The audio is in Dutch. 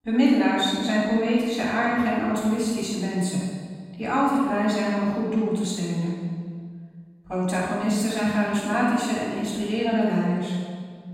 Bemiddelaars zijn poëtische, aardige en altruïstische mensen, die altijd blij zijn om een goed doel te steunen. Protagonisten zijn charismatische en inspirerende leiders,